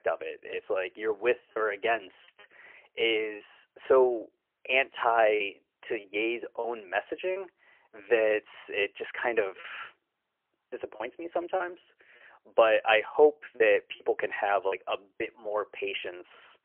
of it it's like you're with or against is so anti to yay's own messaging that it just kind of disappoints me sometimes but i hope that people can have like a bit more patience